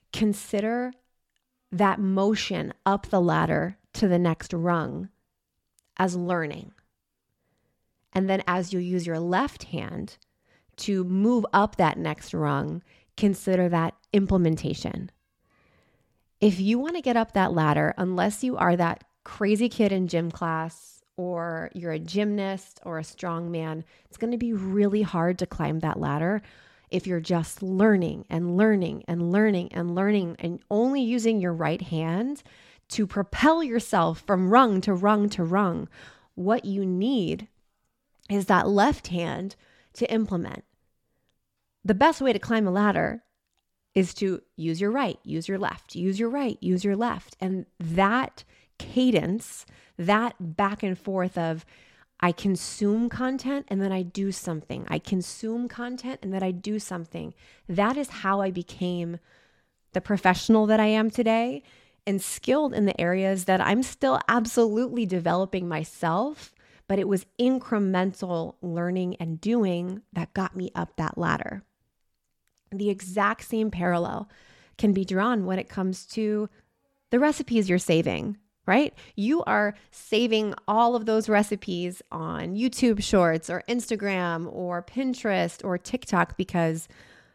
consider that motion up the ladder. To the next rung as learning. And then, as you use your left hand to move up that next rung, consider that implementation. If you want to get up that ladder, unless you are that crazy kid in gym class or you're a gymnast or a strong man, it's going to be really hard to climb that ladder if you're just learning and learning and learning and learning and only using your right hand. To propel yourself from rung to rung to rung, what you need is that left hand to implement. The best way to climb a ladder is to use your right, use your left, use your right, use your left. And that cadence, that back and forth of I consume content and then I do something, I consume content and then I do something, that is how I became the professional that I am today. And skilled in the areas that I'm still absolutely developing myself, but it was incremental learning and doing that got me up that ladder. The exact same parallel can be drawn when it comes to the recipes you're saving, right? You are saving all of those recipes on YouTube Shorts or Instagram or Pinterest or TikTok because.